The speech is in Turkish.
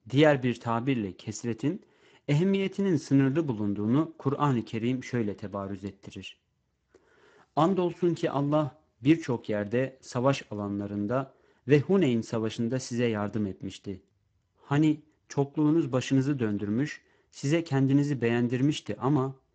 diğer bir tabirle kesretin, ehemiyetinin sınırlı bulunduğunu Kur'an-ı Kerim şöyle tebarüz ettirir. Andolsun ki Allah birçok yerde savaş alanlarında ve Huneyn savaşında size yardım etmişti. Hani çokluğunuz başınızı döndürmüş, size kendinizi beğendirmişti ama